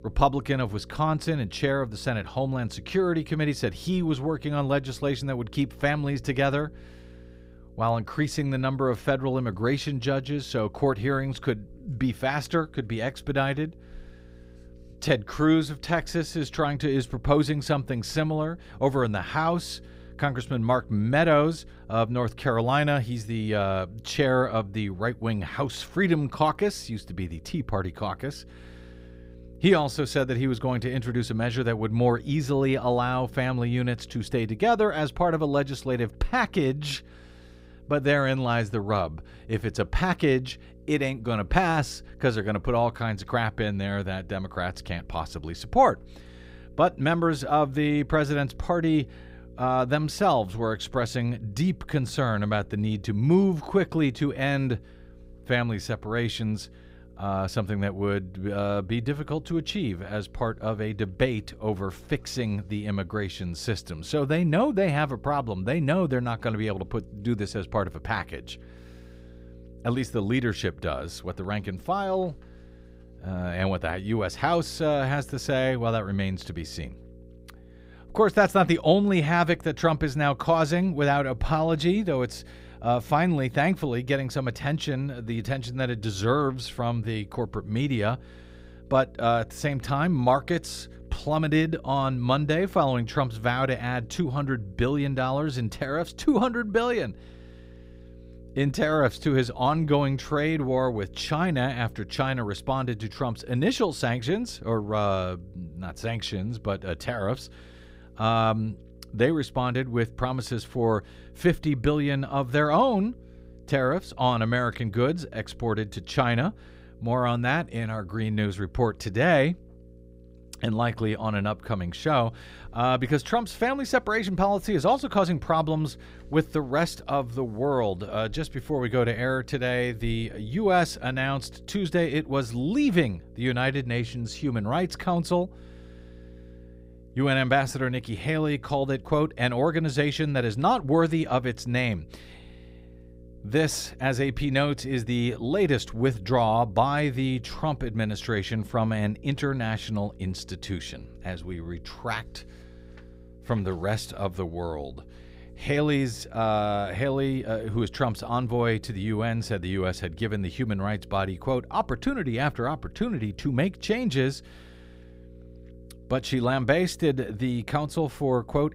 republican of wisconsin and chair of the senate homeland security committee said he was working on legislation that would keep families together while increasing the number of federal immigration judges so court hearings could be faster could be expedited ted cruz of texas is trying to is proposing something similar over in the house congressman mark meadows of north carolina he's the uh, chair of the right wing house freedom caucus used to be the tea party caucus he also said that he was going to introduce a measure that would more easily allow family units to stay together as part of a legislative package but therein lies the rub. If it's a package, it ain't going to pass because they're going to put all kinds of crap in there that Democrats can't possibly support. But members of the president's party uh, themselves were expressing deep concern about the need to move quickly to end family separations. Uh, something that would uh, be difficult to achieve as part of a debate over fixing the immigration system. So they know they have a problem. They know they're not going to be able to put do this as part of a package. At least the leadership does. What the rank and file uh, and what the U.S. House uh, has to say. Well, that remains to be seen. Of course, that's not the only havoc that Trump is now causing without apology. Though it's uh, finally, thankfully, getting some attention—the attention that it deserves—from the corporate media. But uh, at the same time, markets plummeted on Monday following Trump's vow to add 200 billion dollars in tariffs—200 billion in tariffs—to his ongoing trade war with China. After China responded to Trump's initial sanctions—or uh, not sanctions, but uh, tariffs. Um, they responded with promises for 50 billion of their own tariffs on american goods exported to china. more on that in our green news report today and likely on an upcoming show uh, because trump's family separation policy is also causing problems with the rest of the world. Uh, just before we go to air today, the u.s. announced tuesday it was leaving the united nations human rights council. UN Ambassador Nikki Haley called it, "quote, an organization that is not worthy of its name." This, as AP notes, is the latest withdrawal by the Trump administration from an international institution as we retract from the rest of the world. Haley's uh, Haley, uh, who is Trump's envoy to the UN, said the U.S. had given the human rights body, "quote, opportunity after opportunity to make changes." But she lambasted the Council for, quote,